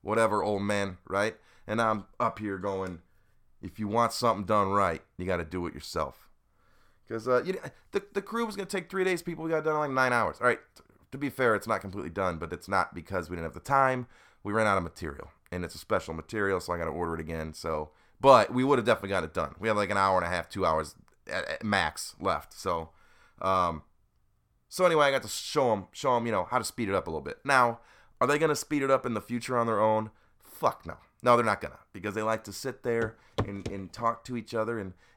whatever old man right and now i'm up here going if you want something done right you gotta do it yourself because uh, you the, the crew was gonna take three days people we got it done in like nine hours all right to be fair, it's not completely done, but it's not because we didn't have the time. We ran out of material, and it's a special material, so I got to order it again. So, but we would have definitely got it done. We have like an hour and a half, two hours at, at max left. So, um, so anyway, I got to show them, show them, you know, how to speed it up a little bit. Now, are they gonna speed it up in the future on their own? Fuck no, no, they're not gonna, because they like to sit there and and talk to each other and